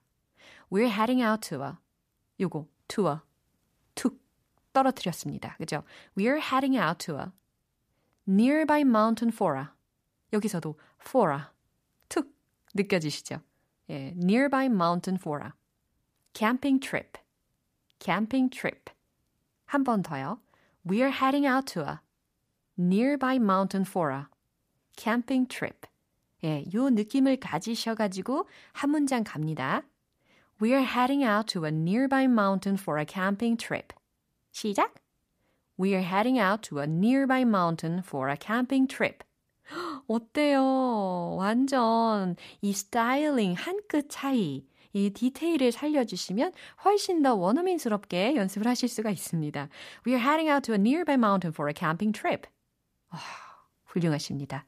We're heading out to a. 요거, to a. 툭, 떨어뜨렸습니다. 그죠? We're heading out to a nearby mountain for a. 여기서도 for a, 툭, 느껴지시죠? 네, nearby mountain for a. Camping trip. Camping trip. 한번 더요. We're heading out to a. Nearby mountain for a camping trip. 예, 요 느낌을 가지셔 가지고, 한 문장 갑니다. We are heading out to a nearby mountain for a camping trip. 시작. We are heading out to a nearby mountain for a camping trip. 헉, 어때요? 완전 이 스타일링 한끗 차이. 이 디테일을 살려 주시면 훨씬 더 원어민스럽게 연습을 하실 수가 있습니다. We are heading out to a nearby mountain for a camping trip. 어, 훌륭하십니다.